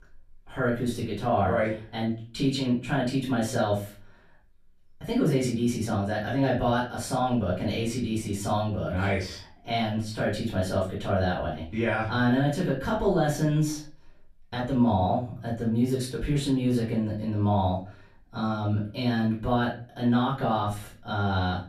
her acoustic guitar. Right. And teaching, trying to teach myself, I think it was ACDC songs. I, I think I bought a songbook, an ACDC songbook. Nice. And started to teach myself guitar that way. Yeah. Uh, and then I took a couple lessons. At the mall, at the music store, Pearson Music in the, in the mall, um, and bought a knockoff